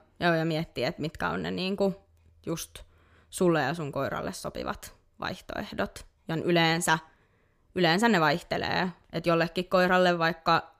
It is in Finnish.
joo, ja miettii, että mitkä on ne niin kuin just sulle ja sun koiralle sopivat vaihtoehdot. Ja yleensä, yleensä ne vaihtelee, että jollekin koiralle vaikka